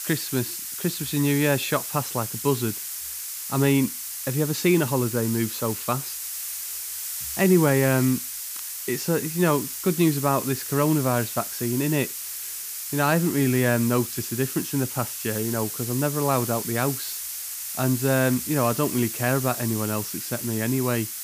Christmas, Christmas and New Year shot past like a buzzard. I mean. Have you ever seen a holiday move so fast? Anyway, um, it's a, you know it's good news about this coronavirus vaccine, is it? You know I haven't really um noticed a difference in the past year, you know, because I'm never allowed out the house, and um, you know I don't really care about anyone else except me anyway.